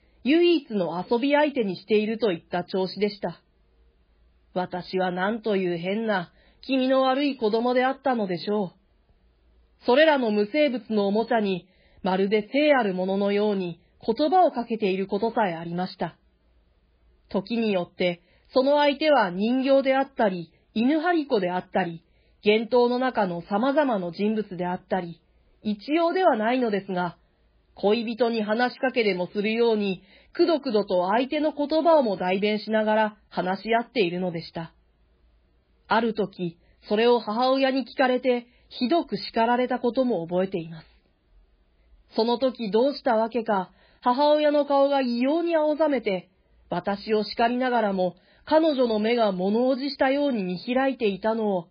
唯一の遊び相手にしているといった調子でした。私は何という変な気味の悪い子供であったのでしょう。それらの無生物のおもちゃにまるで性あるもののように言葉をかけていることさえありました。時によってその相手は人形であったり犬張子であったり、言動の中の様々な人物であったり、一様ではないのですが、恋人に話しかけでもするように、くどくどと相手の言葉をも代弁しながら話し合っているのでした。ある時、それを母親に聞かれて、ひどく叱られたことも覚えています。その時どうしたわけか、母親の顔が異様に青ざめて、私を叱りながらも、彼女の目が物おじしたように見開いていたのを、